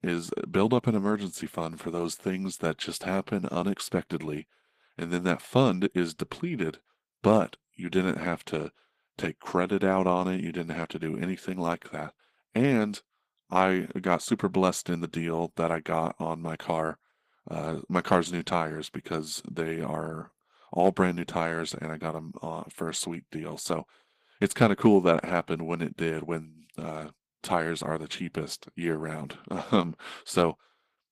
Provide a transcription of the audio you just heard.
is build up an emergency fund for those things that just happen unexpectedly and then that fund is depleted but you didn't have to take credit out on it you didn't have to do anything like that and I got super blessed in the deal that I got on my car, uh, my car's new tires, because they are all brand new tires and I got them uh, for a sweet deal. So it's kind of cool that it happened when it did, when uh, tires are the cheapest year round. Um, so